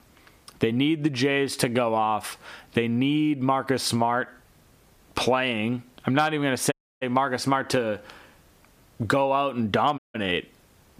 They need the Jays to go off. They need Marcus Smart playing. I'm not even going to say Marcus Smart to go out and dominate.